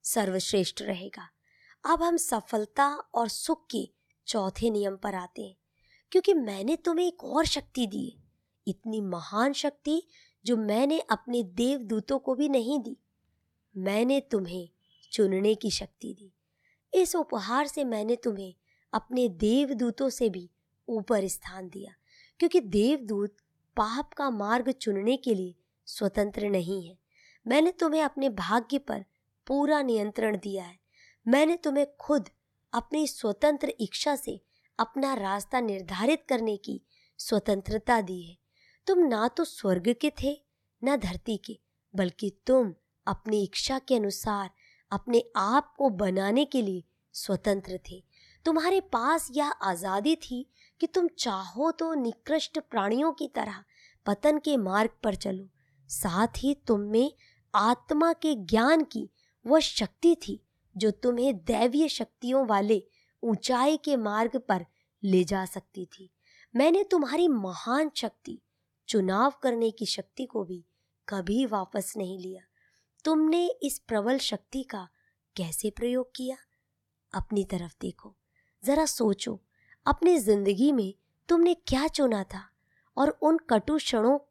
सर्वश्रेष्ठ रहेगा अब हम सफलता और सुख की चौथे नियम पर आते हैं क्योंकि मैंने तुम्हें एक और शक्ति दी इतनी महान शक्ति जो मैंने अपने देव दूतों को भी नहीं दी मैंने तुम्हें चुनने की शक्ति दी इस उपहार से मैंने तुम्हें अपने देवदूतों से भी ऊपर स्थान दिया क्योंकि देवदूत पाप का मार्ग चुनने के लिए स्वतंत्र नहीं है मैंने तुम्हें अपने भाग्य पर पूरा नियंत्रण दिया है मैंने तुम्हें खुद अपनी स्वतंत्र इच्छा से अपना रास्ता निर्धारित करने की स्वतंत्रता दी है तुम ना तो स्वर्ग के थे ना धरती के, के के बल्कि तुम अपने अनुसार आप को बनाने के लिए स्वतंत्र थे तुम्हारे पास यह आजादी थी कि तुम चाहो तो निकृष्ट प्राणियों की तरह पतन के मार्ग पर चलो साथ ही तुम में आत्मा के ज्ञान की वह शक्ति थी जो तुम्हें दैवीय शक्तियों वाले ऊंचाई के मार्ग पर ले जा सकती थी मैंने तुम्हारी महान शक्ति चुनाव करने की शक्ति को भी कभी वापस नहीं लिया। तुमने इस प्रवल शक्ति का कैसे प्रयोग किया अपनी तरफ देखो जरा सोचो अपने जिंदगी में तुमने क्या चुना था और उन कटु क्षणों